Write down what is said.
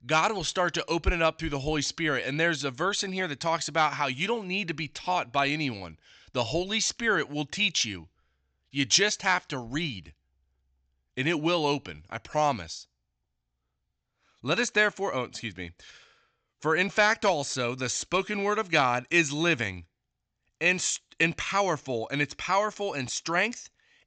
God will start to open it up through the Holy Spirit. And there's a verse in here that talks about how you don't need to be taught by anyone. The Holy Spirit will teach you. You just have to read and it will open. I promise. Let us therefore, oh, excuse me. For in fact, also, the spoken word of God is living and, and powerful, and it's powerful in strength